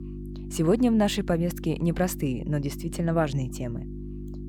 Сегодня в нашей повестке непростые, но действительно важные темы.